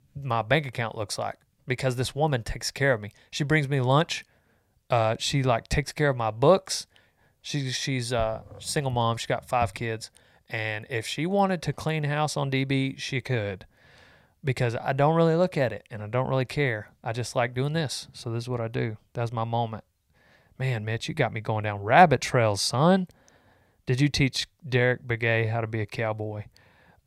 my bank account looks like because this woman takes care of me. She brings me lunch. Uh, she like takes care of my books. She, she's a single mom. She got five kids. And if she wanted to clean house on DB, she could. Because I don't really look at it, and I don't really care. I just like doing this. So this is what I do. That's my moment. Man, Mitch, you got me going down rabbit trails, son. Did you teach Derek Begay how to be a cowboy?